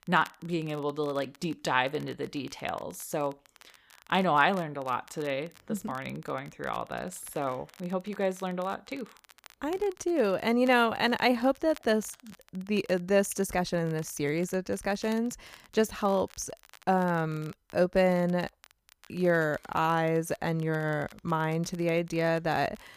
not being able to like deep dive into the details. So I know I learned a lot today this morning going through all this. So we hope you guys learned a lot too. I did too. And you know, and I hope that this the uh, this discussion and this series of discussions just helps um open your eyes and your mind to the idea that